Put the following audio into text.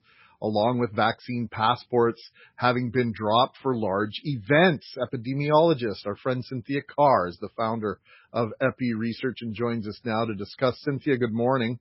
along with vaccine passports having been dropped for large events. Epidemiologist, our friend Cynthia Carr is the founder of Epi Research and joins us now to discuss. Cynthia, good morning.